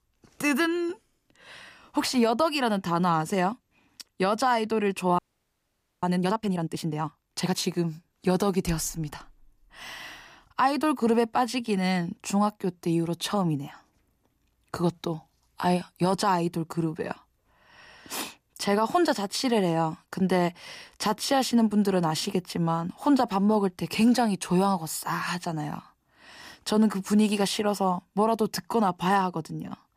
뜨든. 혹시 여덕이라는 단어 아세요? 여자 아이돌을 좋아하는 여자 팬이란 뜻인데요. 제가 지금 여덕이 되었습니다. 아이돌 그룹에 빠지기는 중학교 때 이후로 처음이네요. 그것도 아이 여자 아이돌 그룹이에요. 제가 혼자 자취를 해요. 근데 자취하시는 분들은 아시겠지만 혼자 밥 먹을 때 굉장히 조용하고 싸하잖아요. 저는 그 분위기가 싫어서 뭐라도 듣거나 봐야 하거든요.